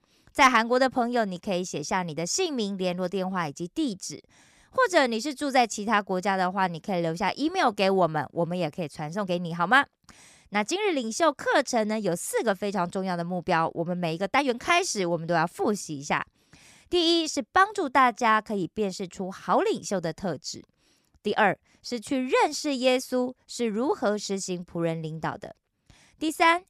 。在韩国的朋友，你可以写下你的姓名、联络电话以及地址；或者你是住在其他国家的话，你可以留下 email 给我们，我们也可以传送给你，好吗？那今日领袖课程呢，有四个非常重要的目标，我们每一个单元开始，我们都要复习一下。第一是帮助大家可以辨识出好领袖的特质，第二是去认识耶稣是如何实行仆人领导的，第三